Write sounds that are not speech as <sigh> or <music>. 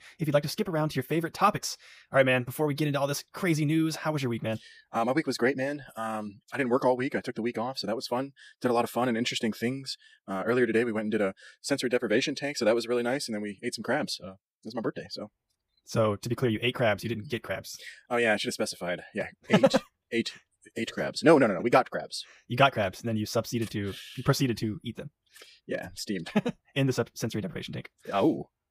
if you'd like to skip around to your favorite topics alright man before we get into all this crazy news how was your week man uh, my week was great man um, i didn't work all week i took the week off so that was fun did a lot of fun and interesting things uh, earlier today we went and did a sensory deprivation tank so that was really nice and then we ate some crabs uh, it was my birthday so so to be clear you ate crabs you didn't get crabs oh yeah i should have specified yeah ate <laughs> ate ate crabs no no no no we got crabs you got crabs and then you to you proceeded to eat them yeah steamed <laughs> in the sub sensory deprivation tank oh